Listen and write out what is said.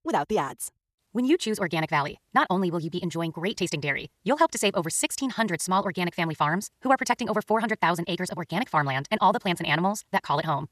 without the ads. When you choose Organic Valley, not only will you be enjoying great tasting dairy, you'll help to save over 1,600 small organic family farms who are protecting over 400,000 acres of organic farmland and all the plants and animals that call it home.